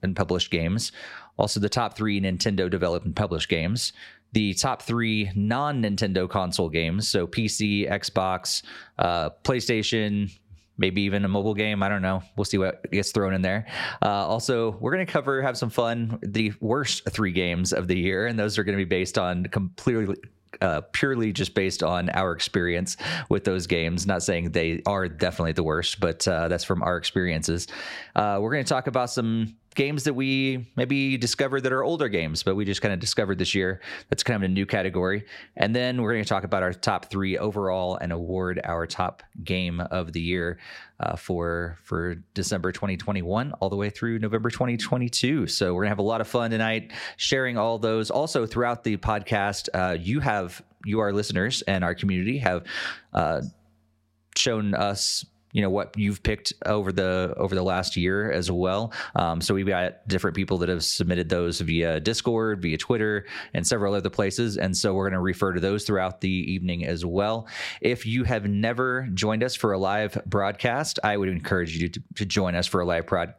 and published games, also the top three Nintendo developed and published games, the top three non Nintendo console games, so PC, Xbox, uh, PlayStation. Maybe even a mobile game. I don't know. We'll see what gets thrown in there. Uh, also, we're going to cover, have some fun, the worst three games of the year. And those are going to be based on completely, uh, purely just based on our experience with those games. Not saying they are definitely the worst, but uh, that's from our experiences. Uh, we're going to talk about some. Games that we maybe discovered that are older games, but we just kind of discovered this year. That's kind of a new category. And then we're going to talk about our top three overall and award our top game of the year uh, for for December twenty twenty one, all the way through November twenty twenty two. So we're going to have a lot of fun tonight sharing all those. Also, throughout the podcast, uh, you have you our listeners and our community have uh, shown us. You know what you've picked over the over the last year as well. Um, so we've got different people that have submitted those via Discord, via Twitter, and several other places. And so we're going to refer to those throughout the evening as well. If you have never joined us for a live broadcast, I would encourage you to to join us for a live broad-